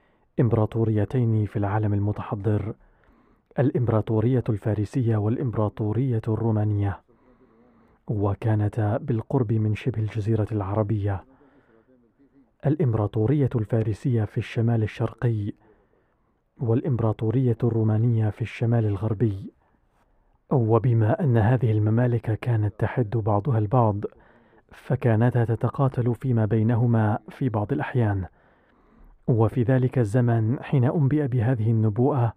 إمبراطوريتين في العالم المتحضر الإمبراطورية الفارسية والإمبراطورية الرومانية وكانت بالقرب من شبه الجزيرة العربية الإمبراطورية الفارسية في الشمال الشرقي والإمبراطورية الرومانية في الشمال الغربي وبما أن هذه الممالك كانت تحد بعضها البعض فكانت تتقاتل فيما بينهما في بعض الأحيان وفي ذلك الزمن حين أنبئ بهذه النبوءة